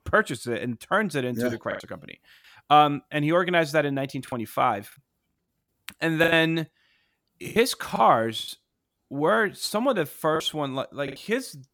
purchases it and turns it into yeah. the Chrysler Company. Um, and he organized that in 1925. And then, his cars were some of the first one. Like, like his